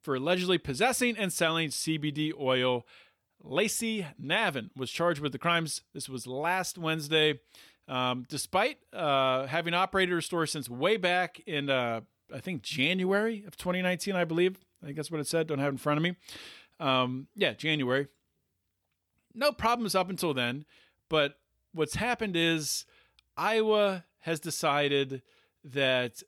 for allegedly possessing and selling CBD oil. Lacey Navin was charged with the crimes. This was last Wednesday, um, despite uh, having operated her store since way back in, uh, I think, January of 2019, I believe. I guess what it said. Don't have it in front of me. Um, yeah, January. No problems up until then. But what's happened is. Iowa has decided that